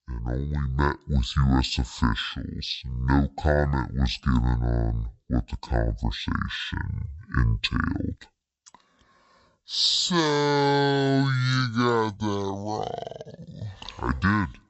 and only met with u.s officials no comment was given on what the conversation entailed so you got that wrong i did